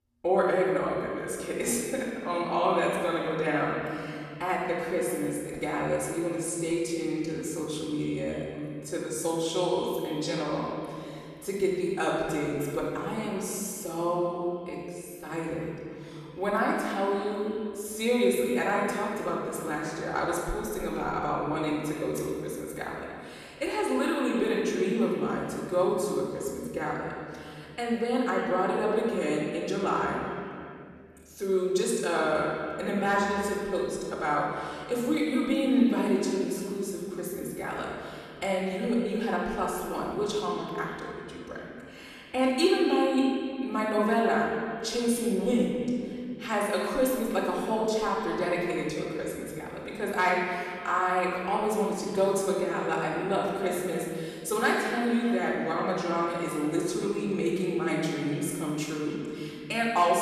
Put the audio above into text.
or eggnog in this case, on all that's gonna go down. At the Christmas gala. So, you want to stay tuned to the social media, to the socials in general, to get the updates. But I am so excited. When I tell you, seriously, and I talked about this last year, I was posting a lot about wanting to go to a Christmas gala. It has literally been a dream of mine to go to a Christmas gala. And then I brought it up again in July through just a an imaginative post about if we, you're being invited to an exclusive christmas gala and you you had a plus one which hallmark actor would you bring and even my my novella chasing wind has a christmas like a whole chapter dedicated to a christmas gala because i i've always wanted to go to a gala i love christmas so when i tell you that rama drama is literally making my dreams come true and